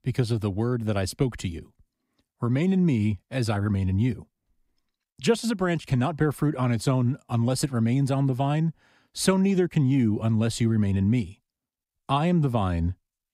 because of the word that I spoke to you. Remain in me as I remain in you. Just as a branch cannot bear fruit on its own unless it remains on the vine, so neither can you unless you remain in me. I am the vine,